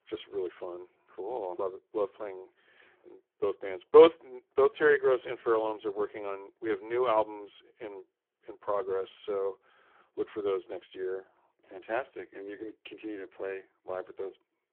just really fun. Cool, love love playing in both bands. Both both Terry Gross and Farrell are working on. We have new albums in in progress, so look for those next year. Fantastic, and you're going to continue to play live with those